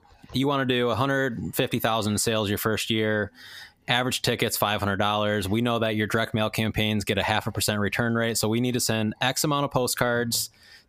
you want to do one hundred fifty thousand sales your first year. Average tickets five hundred dollars. We know that your direct mail campaigns get a half a percent return rate, so we need to send X amount of postcards.